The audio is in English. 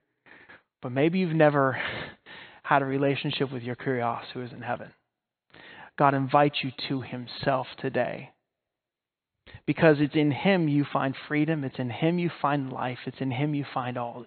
But maybe you've never had a relationship with your curios who is in heaven. God invites you to Himself today because it's in Him you find freedom. It's in Him you find life. It's in Him you find all